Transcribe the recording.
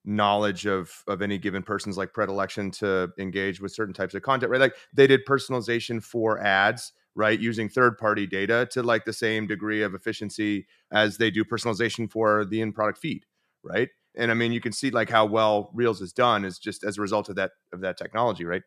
knowledge of of any given person's like predilection to engage with certain types of content, right? Like they did personalization for ads. Right, using third party data to like the same degree of efficiency as they do personalization for the in-product feed, right? And I mean, you can see like how well Reels is done is just as a result of that of that technology, right?